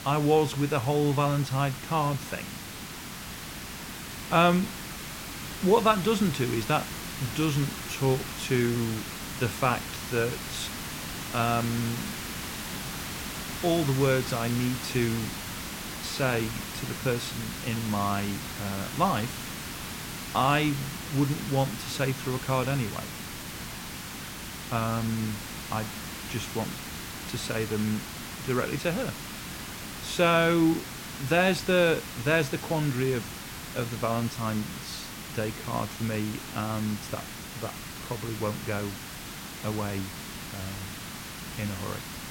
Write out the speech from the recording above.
I was with the whole Valentine card thing. Um, what that doesn't do is that doesn't talk to the fact that um, all the words I need to say to the person in my uh, life, I wouldn't want to say through a card anyway. Um, I just want to say them directly to her. So there's the there's the quandary of. Of the Valentine's Day card for me, and that that probably won't go away um, in a hurry.